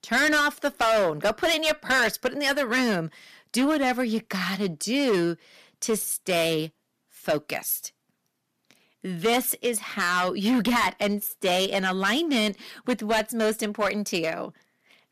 Turn off the phone. Go put it in your purse. Put it in the other room. Do whatever you got to do to stay focused. This is how you get and stay in alignment with what's most important to you.